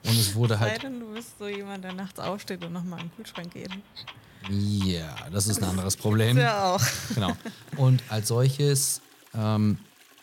und es wurde halt. Es du bist so jemand, der nachts aufsteht und nochmal in den Kühlschrank geht. Ja, yeah, das ist das ein anderes Problem. Ja, auch. Genau. Und als solches ähm,